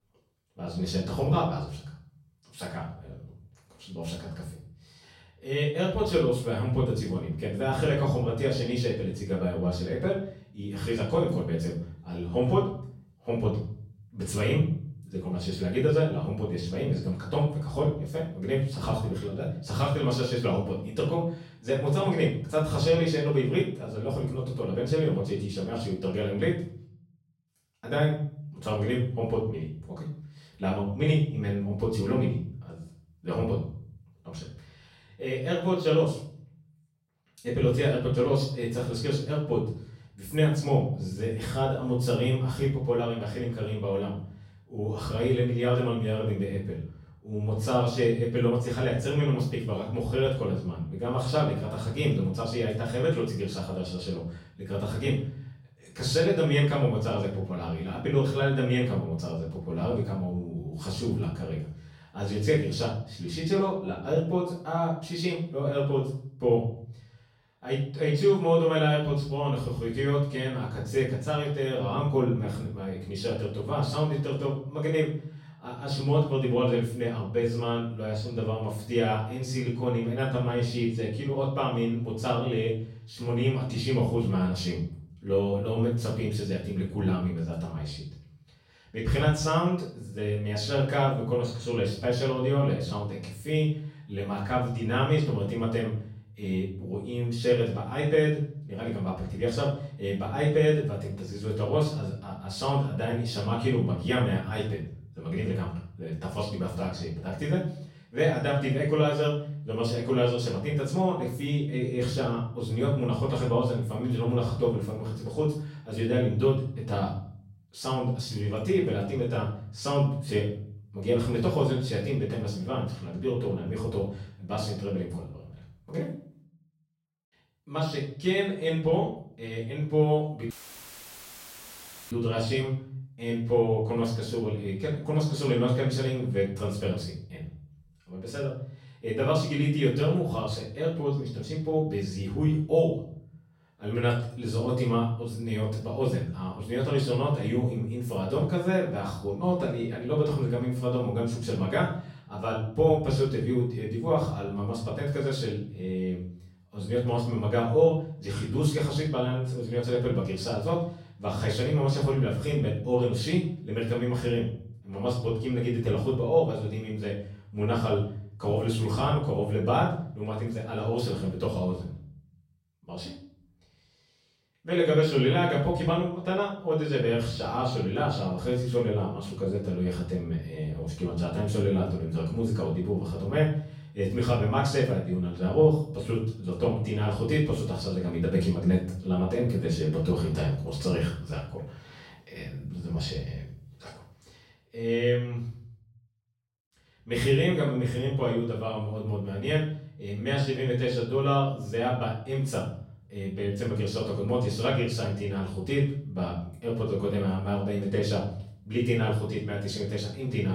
ואז נשאם את החומרה ואז הפסקה. הפסקה זה אה, לא הפסקת קפה. אה, איירפוד שלוש וההומפוד הצבעונים כן זה החלק החומרתי השני שאפל הציגה באירוע של אפל. היא הכריזה קודם כל בעצם על הומפוד. בצבעים זה כל מה שיש להגיד על זה להומפוד יש צבעים יש גם כתום וכחול יפה מגניב שכחתי בכלל זה שכחתי על שיש להומפוד אינטרקום זה מוצר מגניב קצת חשר לי שאין לו בעברית אז אני לא יכול לקנות אותו לבן שלי למרות שהייתי שמח שהוא יתרגל אנגלית. עדיין מוצר מגניב הומפוד מיני. אוקיי. למה הוא מיני אם אין הומפוד שהוא לא מיני אז זה הומפוד. לא משנה. איירפוד uh, 3. אפל הוציאה איירפוד 3 uh, צריך להזכיר שאיירפוד. בפני עצמו זה אחד המוצרים הכי פופולריים והכי נמכרים בעולם. הוא אחראי למיליארדים על מיליארדים באפל. הוא מוצר שאפל לא מצליחה לייצר ממנו מספיק ורק מוכרת כל הזמן. וגם עכשיו לקראת החגים זה מוצר שהיא הייתה חייבת להוציא גרשה חדשה שלו לקראת החגים. קשה לדמיין כמה המוצר הזה פופולרי לאפל לא יכלה לדמיין כמה המוצר הזה פופולרי וכמה הוא, הוא חשוב לה כרגע. אז יוציא הגרשה שלישית שלו לאיירפודס ה-60 לא איירפודס פרו. העיצוב מאוד דומה ל-AirPods Pro, הנוכחיותיות, כן, הקצה קצר יותר, הרמקול מהכנישה יותר טובה, הסאונד יותר טוב, מגניב. השמועות כבר דיברו על זה לפני הרבה זמן, לא היה שום דבר מפתיע, אין סיליקונים, אין התאמה אישית, זה כאילו עוד פעם מין מוצר ל-80-90% מהאנשים. לא, לא מצפים שזה יתאים לכולם עם איזה התאמה אישית. מבחינת סאונד, זה מיישר קו בכל מה שקשור ל-Special Audio, לסאונד היקפי, למעקב דינמי, זאת אומרת, אם אתם... רואים שרת באייפד נראה לי גם באפל טבעי עכשיו באייפד ואתם תזיזו את הראש אז הסאונד עדיין יישמע כאילו מגיע מהאייפד זה מגניב לגמרי תפרושתי בהפתעה כשבדקתי זה. ואדפטיב אקולייזר זה אומר שאקולייזר שמתאים את עצמו לפי איך שהאוזניות מונחות לכם באוזן לפעמים זה לא מונח טוב לפעמים חצי בחוץ אז יודע למדוד את הסאונד הסביבתי ולהתאים את הסאונד שמגיע לכם לתוך האוזן שיתאים בהתאם לסביבה אני צריך להגביר אותו להנמיך אותו. מה שכן אין פה, אין פה בידוד רעשים, אין פה כל מה שקשור, שקשור לנועד קנצלינג וטרנספרנסי, אין, אבל בסדר. דבר שגיליתי יותר מאוחר, שאיירפודס משתמשים פה בזיהוי אור, על מנת לזהות עם האוזניות באוזן. האוזניות הראשונות היו עם אינפרה אדום כזה, ואחרונות, אני, אני לא בטוח אם זה גם אינפרה אדום או גם שוק של מגע, אבל פה פשוט הביאו דיווח על ממש פטנט כזה של... אה, אוזניות ממש ממגע אור, זה חידוש יחסית בעלי אוזניות של אפל בגרסה הזאת, והחיישנים ממש יכולים להבחין בין אור אנושי למרקמים אחרים. הם ממש בודקים נגיד את הלכות באור, ואז יודעים אם זה מונח על קרוב לשולחן או קרוב לבד, לעומת אם זה על האור שלכם בתוך האוזן. מרשים. ולגבי שוללה גם פה קיבלנו מתנה עוד איזה בערך שעה שוללה שעה וחצי שוללה משהו כזה תלוי איך אתם או כמעט שעתיים שוללה תלוי אם זה רק מוזיקה או דיבור וכדומה. תמיכה במאקסייפ היה דיון על זה ארוך פשוט זאת טינה אלחוטית פשוט עכשיו זה גם ידבק עם מגנט למטען כדי שבטוח יטען כמו שצריך זה הכל. זה זה מה ש... זה הכל. מחירים גם המחירים פה היו דבר מאוד מאוד מעניין 179 דולר זה היה באמצע. בעצם בגרסאות הקודמות יש רק גרסה עם טעינה אלחוטית, ב הקודם היה 149, בלי טעינה אלחוטית, 199, עם טעינה